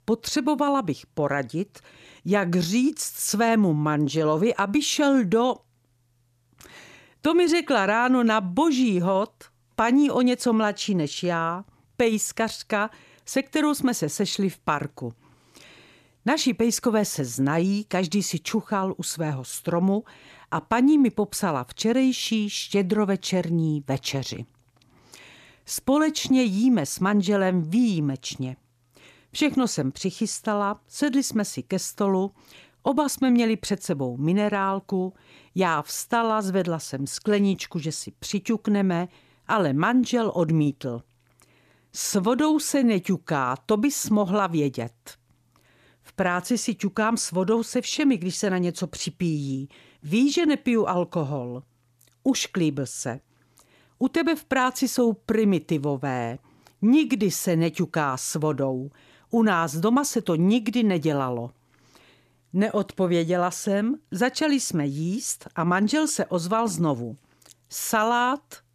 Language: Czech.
potřebovala bych poradit, jak říct svému manželovi, aby šel do... To mi řekla ráno na boží hod, paní o něco mladší než já, pejskařka, se kterou jsme se sešli v parku. Naši pejskové se znají, každý si čuchal u svého stromu a paní mi popsala včerejší štědrovečerní večeři. Společně jíme s manželem výjimečně. Všechno jsem přichystala, sedli jsme si ke stolu, oba jsme měli před sebou minerálku, já vstala, zvedla jsem skleničku, že si přiťukneme, ale manžel odmítl. S vodou se neťuká, to bys mohla vědět. V práci si ťukám s vodou se všemi, když se na něco připíjí. Víš, že nepiju alkohol. Ušklíbl se. U tebe v práci jsou primitivové. Nikdy se neťuká s vodou. U nás doma se to nikdy nedělalo. Neodpověděla jsem, začali jsme jíst a manžel se ozval znovu. Salát